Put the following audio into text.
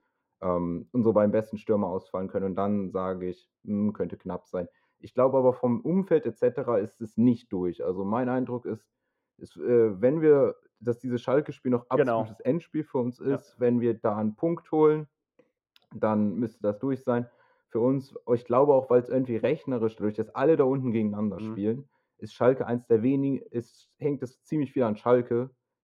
um, und so beim besten Stürmer ausfallen können und dann sage ich mh, könnte knapp sein. Ich glaube aber vom Umfeld etc. ist es nicht durch. Also mein Eindruck ist, ist wenn wir, dass dieses Schalke-Spiel noch absolutes genau. Endspiel für uns ist, ja. wenn wir da einen Punkt holen, dann müsste das durch sein. Für uns, ich glaube auch, weil es irgendwie rechnerisch durch, dass alle da unten gegeneinander mhm. spielen, ist Schalke eins der wenigen. Es hängt es ziemlich viel an Schalke